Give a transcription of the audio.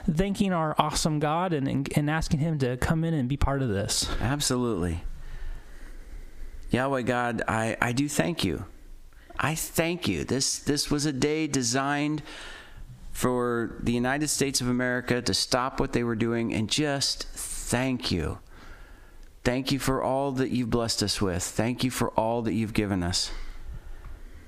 thanking our awesome God and, and asking Him to come in and be part of this? Absolutely, Yahweh God, I, I do thank you i thank you this, this was a day designed for the united states of america to stop what they were doing and just thank you thank you for all that you've blessed us with thank you for all that you've given us